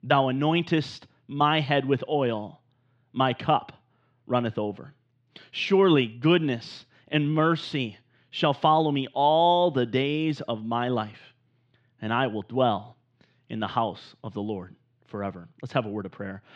thou anointest my head with oil my cup runneth over surely goodness and mercy shall follow me all the days of my life. And I will dwell in the house of the Lord forever. Let's have a word of prayer.